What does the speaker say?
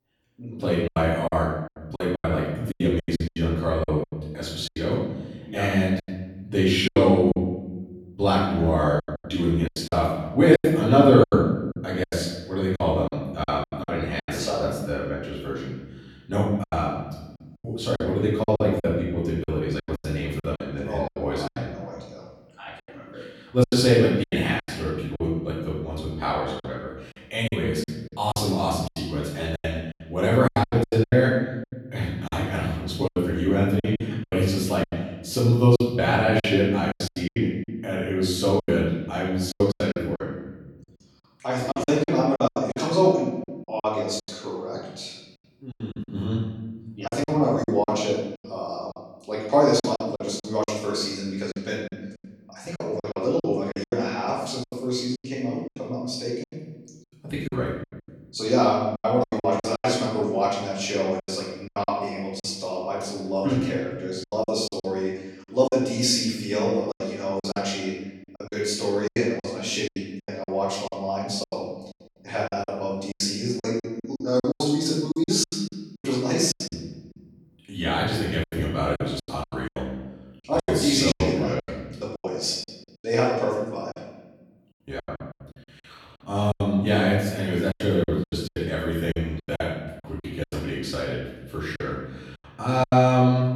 played okay. by our played by like the amazing giancarlo esposito yeah. and they show black noir doing his stuff with another i guess what do they call them um not enhanced the that's the Avengers version no um sorry what do they call like the people with the abilities like what's the name for them in the, oh, in the boys again? i have no idea I can't remember. Let's just say, like the enhanced or people with like the ones with powers or whatever. Anyways, awesome, awesome sequence, and then whatever happens in there, and I, I don't want to spoil it for you, Anthony, but it's just like some of those badass shit I've seen, and it was so good. I'm so excited for it. I, yeah. I'm thinking I'm gonna. It comes out in August, correct? Hmm. Yeah. I think I'm gonna rewatch it. Uh, like probably this month. Like just rewatch the first season because it's been i think over like a little over like a year and a half since the first season came out if i'm not mistaken i think you're right so yeah I'm, i want to rewatch because i just remember watching that show and just like not being able to stop i just love the characters love the story love the dc feel but like you know it was actually a good story and it wasn't a shitty thing i watched online so it had that above dc's late uh, most recent movies which was nice yeah i just think everything about it was just unreal like that's what DC so should be good. like the boys. They have the perfect vibe. Yeah. yeah. Um yeah, it's anyways that trailer was just did everything that could get somebody excited for sure. Um